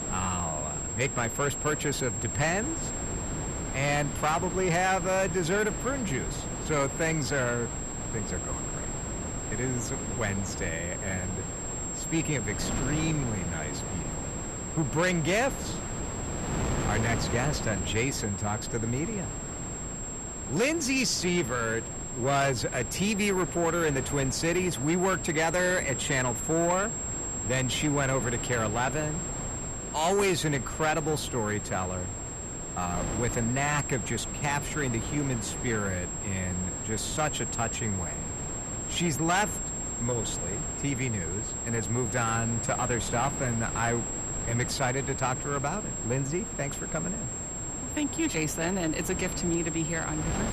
I'll uh, make my first purchase of Depends and probably have a dessert of prune juice. So things are things are going great. It is Wednesday. And speaking of extremely nice people who bring gifts, our next guest on Jason Talks to the Media. Lindsay Sievert was a TV reporter in the Twin Cities. We worked together at Channel 4. Then she went over to Care 11. Always an incredible storyteller, uh, with a knack of just capturing the human spirit in just such a touching way. She's left mostly TV news and has moved on to other stuff, and I am excited to talk to her about it. Lindsay, thanks for coming in. Well, thank you, Jason, and it's a gift to me to be here on your